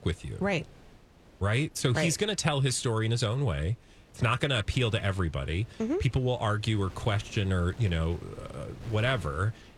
with you. Right. Right. So right. he's going to tell his story in his own way. It's not going to appeal to everybody. Mm-hmm. People will argue or question or, you know, uh, whatever.